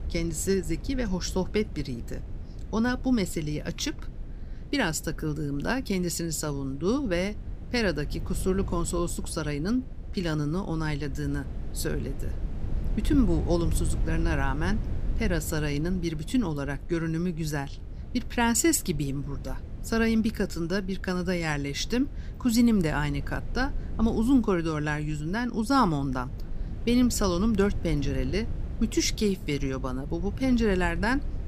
Kendisi zeki ve hoş sohbet biriydi. Ona bu meseleyi açıp Biraz takıldığımda kendisini savundu ve Pera'daki kusurlu konsolosluk sarayının planını onayladığını söyledi. Bütün bu olumsuzluklarına rağmen Pera sarayının bir bütün olarak görünümü güzel. Bir prenses gibiyim burada. Sarayın bir katında bir kanada yerleştim. Kuzinim de aynı katta ama uzun koridorlar yüzünden uzağım ondan. Benim salonum dört pencereli. Müthiş keyif veriyor bana bu. Bu pencerelerden